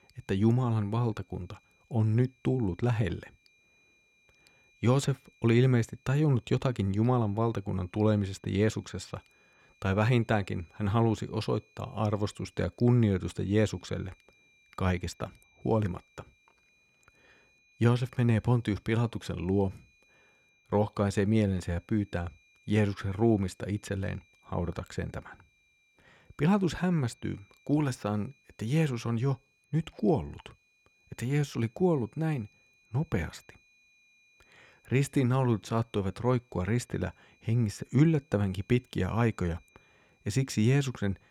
Jumalan valtakunta on nyt tullut lähelle. Joosef oli ilmeisesti tajunnut jotakin Jumalan valtakunnan tulemisesta Jeesuksessa, tai vähintäänkin hän halusi osoittaa arvostusta ja kunnioitusta Jeesukselle kaikesta huolimatta. Joosef menee Pontius Pilatuksen luo, rohkaisee mielensä ja pyytää Jeesuksen ruumista itselleen tämän. Pilatus hämmästyy kuullessaan, että Jeesus on jo nyt kuollut. Että Jeesus oli kuollut näin nopeasti. Ristiinnaulut saattoivat roikkua ristillä hengissä yllättävänkin pitkiä aikoja. Ja siksi Jeesuksen